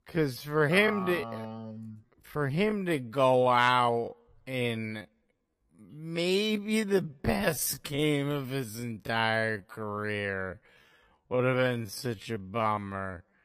for him um, to for him to go out in maybe the best game of his entire career would have been such a bummer.